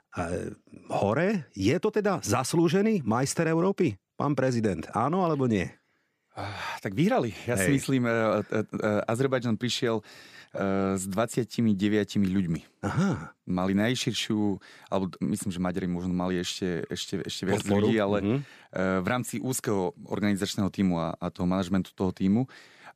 e, hore? Je to teda zaslúžený majster Európy, pán prezident? Áno alebo nie? Tak vyhrali. Ja Hej. si myslím, Azerbajdžan prišiel a, s 29 ľuďmi. Aha. Mali najširšiu, alebo myslím, že Maďari možno mali ešte, ešte, ešte viac Podporu. ľudí, ale uh-huh. v rámci úzkeho organizačného týmu a, a toho manažmentu toho týmu.